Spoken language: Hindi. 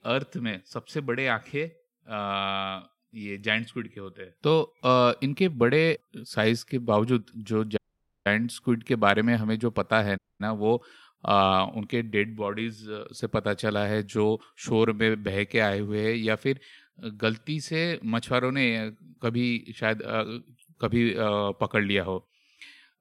अर्थ में सबसे बड़े आंखें ये के होते हैं। तो आ, इनके बड़े साइज के बावजूद जो के बारे में हमें जो पता है ना वो आ, उनके डेड बॉडीज से पता चला है जो शोर में के आए हुए हैं या फिर गलती से मछुआरों ने कभी शायद आ, कभी आ, पकड़ लिया हो